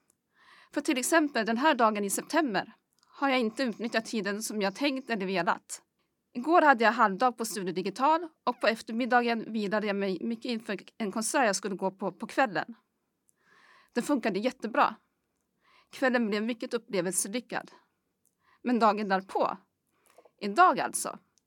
För till exempel den här dagen i september har jag inte utnyttjat tiden som jag tänkt eller velat. Igår hade jag halvdag på Studio Digital och på eftermiddagen vidade jag mig mycket inför en konsert jag skulle gå på på kvällen. Det funkade jättebra. Kvällen blev mycket upplevelselyckad. Men dagen därpå Idag alltså.